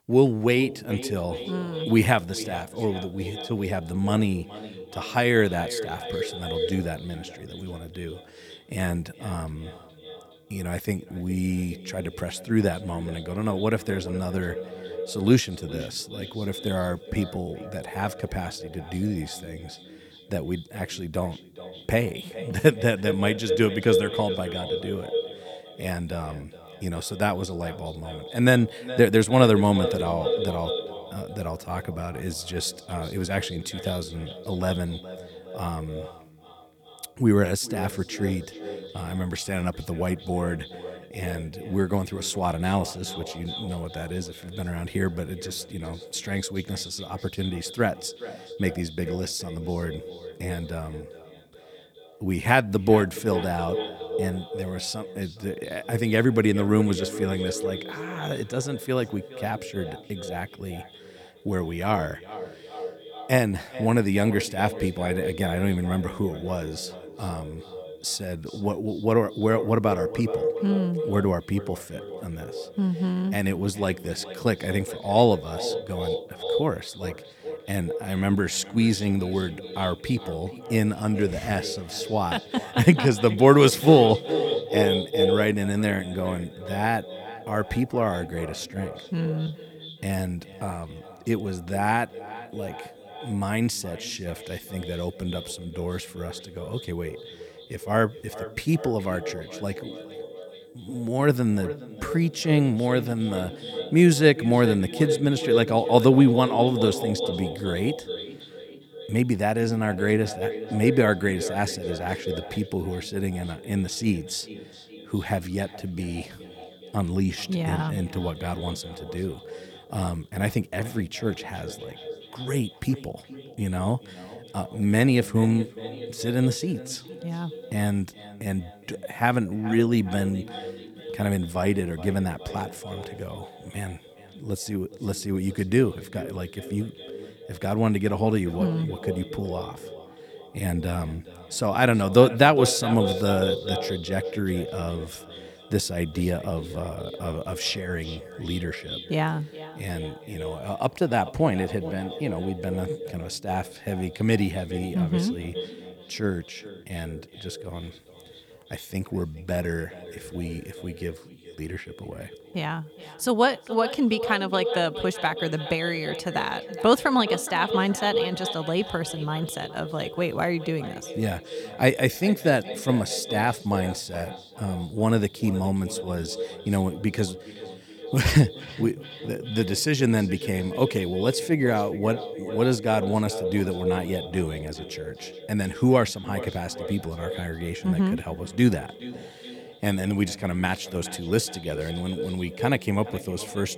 We'll wait until mm. we have the staff or until we, we have the money to hire that staff person that'll do that ministry that we want to do. And, um, you know, I think we tried to press through that moment and go, no, no, what if there's another solution to this? Like, what if there are people that have capacity to do these things that we actually don't pay, that, that, that might just do it because they're called by God to do it? And, um, you know, so that was a light bulb moment. And then there, there's one other moment that I'll that I'll, uh, that I'll talk about is just uh, it was actually in 2011. Um, we were at a staff retreat. Uh, I remember standing up at the whiteboard, and we were going through a SWOT analysis, which you know what that is if you've been around here. But it just you know strengths, weaknesses, opportunities, threats, make these big lists on the board, and um, we had the board filled out. And there was some. It, it, I think everybody in the room was just feeling this, like ah, it doesn't feel like we captured exactly where we are. And one of the younger staff people, I, again, I don't even remember who it was, um, said, "What? What, what, are, where, what about our people? Mm. Where do our people fit on this?" Mm-hmm. And it was like this click. I think for all of us, going, of course, like. And I remember squeezing the word "our people" in under the S of SWAT because the board was full, and and writing in there and going that our people are our greatest strength, hmm. and um, it was that like mindset shift I think that opened up some doors for us to go. Okay, wait, if our if the people of our church like more than the. Preaching more than the music, more than the kids ministry. Like, although we want all of those things to be great, maybe that isn't our greatest. Maybe our greatest asset is actually the people who are sitting in in the seats who have yet to be unleashed into what God wants them to do. Um, And I think every church has like great people, you know, Uh, many of whom sit in the seats, yeah, and and haven't really been. Kind of invited or given that platform to go, man. Let's see, let's see what you could do. If God, like, if you, if God wanted to get a hold of you, what mm. what could you pull off? And um, so, I don't know. Th- that was some of the the trajectory of this idea of, uh, of of sharing leadership. Yeah. And you know, up to that point, it had been you know we'd been a kind of a staff heavy, committee heavy, mm-hmm. obviously, church, and just going. I think we're better if we if we give leadership away. Yeah. So what what can be kind of like the pushback or the barrier to that? Both from like a staff mindset and just a layperson mindset of like wait, why are you doing this? Yeah. I I think that from a staff mindset um one of the key moments was, you know, because we the decision then became, okay, well, let's figure out what what does God want us to do that we're not yet doing as a church, and then who are some high-capacity people in our congregation mm-hmm. that could help us do that? And then we just kind of matched those two lists together. And when, when we kind of came up with those